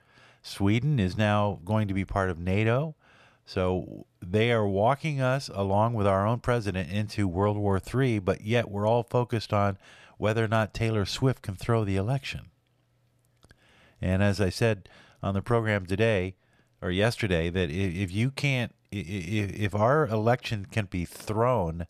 Sweden is now going to be part of NATO. So they are walking us along with our own president into World War III, but yet we're all focused on whether or not Taylor Swift can throw the election. And as I said on the program today or yesterday, that if you can't, if our election can be thrown